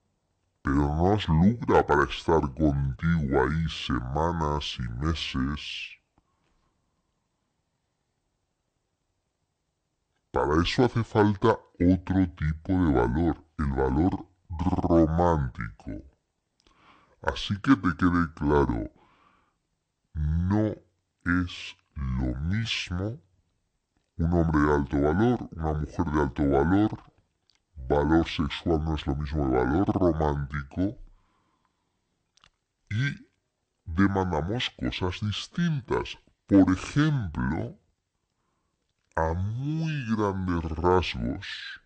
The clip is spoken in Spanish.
Pero no nos lucra para estar contigo ahí semanas y meses. Para eso hace falta otro tipo de valor, el valor romántico. Así que te quede claro: no es lo mismo un hombre de alto valor, una mujer de alto valor. Valor sexual no es lo mismo que valor romántico. Y demandamos cosas distintas. Por ejemplo, a muy grandes rasgos,